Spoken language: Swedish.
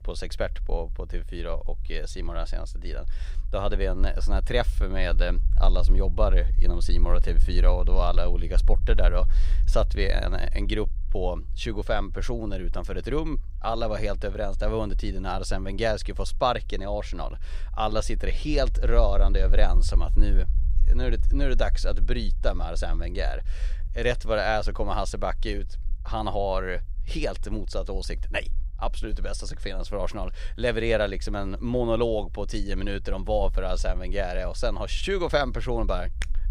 på, på TV4 och Simon den senaste tiden. Då hade vi en sån här träff med alla som jobbar inom Simon och TV4 och då var alla olika sporter där då. Satt vi en, en grupp på 25 personer utanför ett rum. Alla var helt överens. Det var under tiden när Arsene Wenger skulle få sparken i Arsenal. Alla sitter helt rörande överens om att nu, nu är det, nu är det dags att bryta med Arsene Wenger. Rätt vad det är så kommer Hasse Backe ut. Han har helt motsatt åsikt. Nej. Absolut det bästa som kan finnas för Arsenal Levererar liksom en monolog på 10 minuter om varför Alsen Wengere Och sen har 25 personer bara